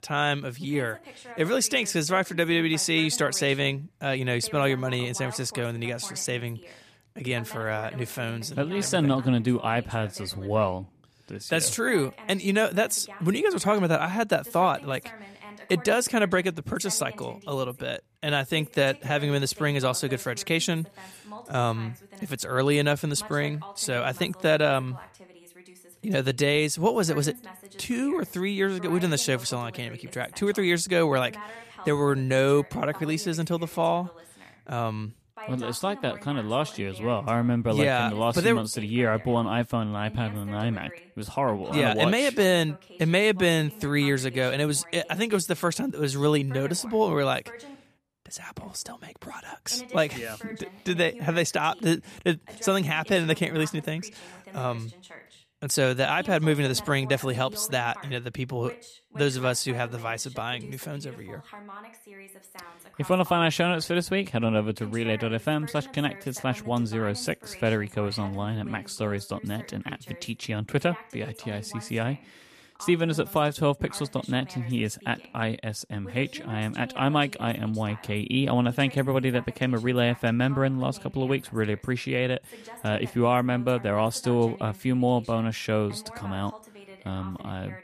time of year. It really stinks because right after WWDC, you start saving. Uh, you know, you spend all your money in San Francisco and then you got to saving again for uh, new phones. And At least everything. they're not going to do iPads as well this That's year. true. And, you know, that's when you guys were talking about that, I had that thought like it does kind of break up the purchase cycle a little bit. And I think that having them in the spring is also good for education. Um, if it's early enough in the spring, so I think that um, you know the days. What was it? Was it two or three years ago? We've done the show for so long; I can't even keep track. Two or three years ago, where like there were no product releases until the fall. Um, well, it's like that kind of last year as well. I remember like yeah, in the last few were, months of the year, I bought an iPhone and an iPad and an iMac. It was horrible. Yeah, and it may have been. It may have been three years ago, and it was. It, I think it was the first time that it was really noticeable. And we we're like. Does Apple still make products? Like, yeah. did, did they have they stopped? Did, did something happen and they can't release new things? Um And so the iPad moving to the spring definitely helps that. You know, the people, who, those of us who have the vice of buying new phones every year. If you want to find our show notes for this week, head on over to relay.fm/slash/connected/slash/one-zero-six. Federico is online at maxstories.net and at Vitici on Twitter, V-I-T-I-C-C-I. Steven is at 512pixels.net and he is at ISMH. I am at iMike, I M Y K E. I want to thank everybody that became a Relay FM member in the last couple of weeks. We really appreciate it. Uh, if you are a member, there are still a few more bonus shows to come out. Um, I